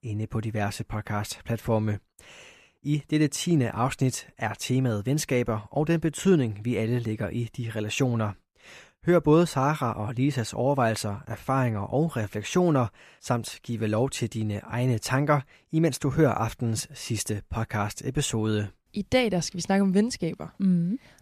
inde på diverse podcastplatforme. I dette tiende afsnit er temaet venskaber og den betydning, vi alle lægger i de relationer. Hør både Sarah og Lisas overvejelser, erfaringer og refleksioner, samt give lov til dine egne tanker, imens du hører aftens sidste podcast-episode. I dag der skal vi snakke om venskaber.